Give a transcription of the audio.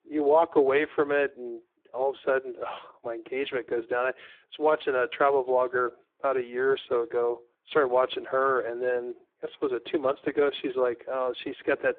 You walk away from it and all of a sudden oh, my engagement goes down. I was watching a travel vlogger about a year or so ago started watching her and then I guess, was it two months ago? She's like, oh, she's got that,